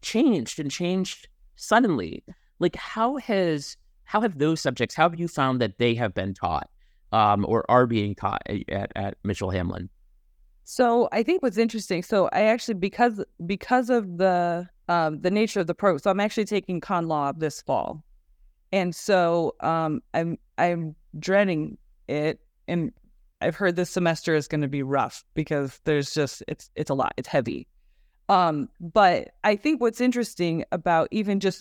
changed and changed suddenly like how has how have those subjects how have you found that they have been taught um or are being taught at, at mitchell hamlin so i think what's interesting so i actually because because of the um the nature of the program so i'm actually taking con law this fall and so um i'm i'm dreading it and i've heard this semester is going to be rough because there's just it's it's a lot it's heavy um but i think what's interesting about even just